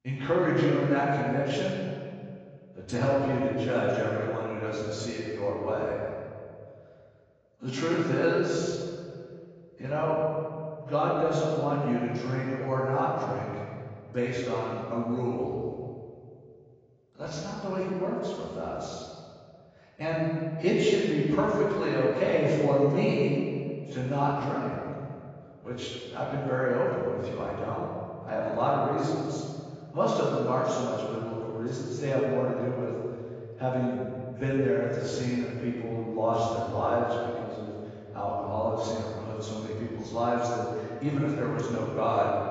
encourage you in that conviction, but to help you to judge everyone who doesn't see it your way. The truth is, you know. God doesn't want you to drink or not drink based on a rule. That's not the way He works with us. And it should be perfectly okay for me to not drink, which I've been very open with you. I don't. I have a lot of reasons. Most of them aren't so much biblical reasons, they have more to do with having been there at the scene of people who lost their lives because of alcohol I've seen it ruin so many people's lives that even if there was no god